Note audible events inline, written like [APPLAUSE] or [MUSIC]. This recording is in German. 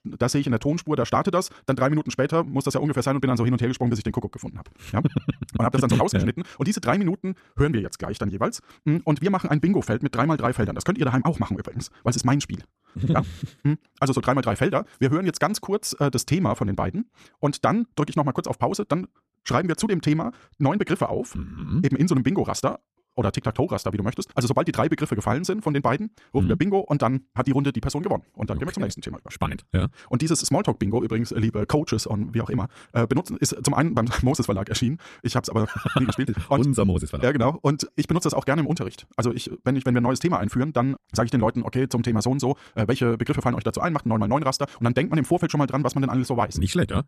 da sehe ich in der Tonspur, da startet das. Dann drei Minuten später muss das ja ungefähr sein und bin dann so hin und her gesprungen, bis ich den Kuckuck gefunden habe. Ja, und habe das dann so rausgeschnitten. Ja, ja. Und diese drei Minuten. Hören wir jetzt gleich dann jeweils. Und wir machen ein Bingo-Feld mit dreimal drei Feldern. Das könnt ihr daheim auch machen übrigens, weil es ist mein Spiel. Ja. Also so dreimal drei Felder. Wir hören jetzt ganz kurz äh, das Thema von den beiden. Und dann drücke ich noch mal kurz auf Pause. Dann schreiben wir zu dem Thema neun Begriffe auf, mhm. eben in so einem Bingo-Raster oder Tic Tac Toe Raster, wie du möchtest. Also sobald die drei Begriffe gefallen sind von den beiden, rufen mhm. wir Bingo und dann hat die Runde die Person gewonnen und dann okay. gehen wir zum nächsten Thema über. Spannend, ja. Und dieses smalltalk Bingo übrigens, liebe Coaches und wie auch immer, benutzen ist zum einen beim Moses Verlag erschienen. Ich habe es aber nie [LAUGHS] gespielt. Und, Unser Moses Verlag. Ja, genau. Und ich benutze es auch gerne im Unterricht. Also ich, wenn, ich, wenn wir ein neues Thema einführen, dann sage ich den Leuten, okay, zum Thema so und so, äh, welche Begriffe fallen euch dazu ein, macht ein 9 mal 9-Raster und dann denkt man im Vorfeld schon mal dran, was man denn alles so weiß. Nicht schlecht, ja?